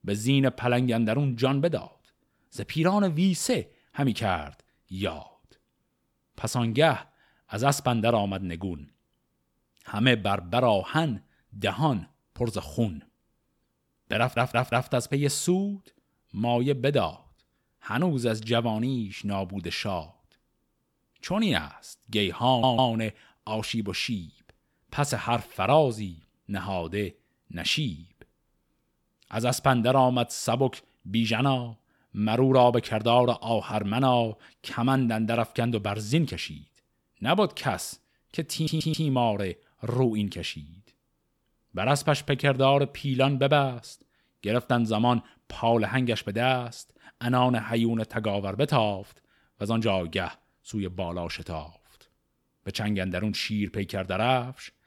به زین پلنگ اندرون جان بداد ز پیران ویسه همی کرد یا پسانگه از اسپندر آمد نگون همه بر براهن دهان پرز خون برفت از پی سود مایه بداد هنوز از جوانیش نابود شاد چونی است گیهان آشیب و شیب پس هر فرازی نهاده نشیب از اسپندر آمد سبک بی جنا مرو را به کردار آهرمنا کمندن درفکند و برزین کشید نبود کس که تیمار رو این کشید بر از پکردار پیلان ببست گرفتن زمان پال هنگش به دست انان حیون تگاور بتافت و از آنجا گه سوی بالا شتافت به چنگ درون شیر پیکر درفش